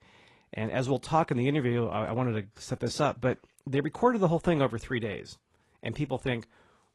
And as we'll talk in the interview, I, I wanted to set this up, but they recorded the whole thing over three days. And people think,